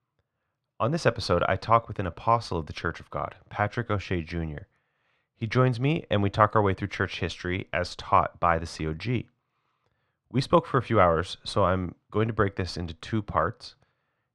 On this episode, I talk with an apostle of the Church of God, Patrick O'Shea Jr. He joins me, and we talk our way through church history as taught by the COG. We spoke for a few hours, so I'm going to break this into two parts.